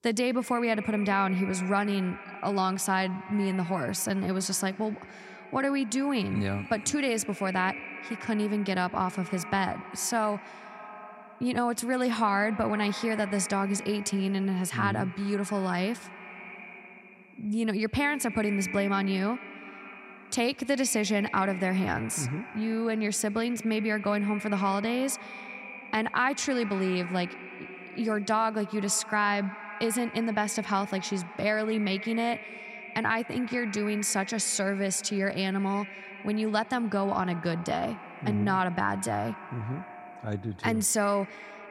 the day before we had to put him down he was running alongside me and the horse and it was just like well what are we doing yeah. but two days before that he couldn't even get up off of his bed so you know it's really hard but when i hear that this dog is 18 and has mm-hmm. had a beautiful life you know, your parents are putting this blame on you. Take the decision out of their hands. Mm-hmm. You and your siblings maybe are going home for the holidays. And I truly believe, like, your dog, like you describe, isn't in the best of health. Like, she's barely making it. And I think you're doing such a service to your animal when you let them go on a good day mm-hmm. and not a bad day. Mm-hmm. I do too. And so,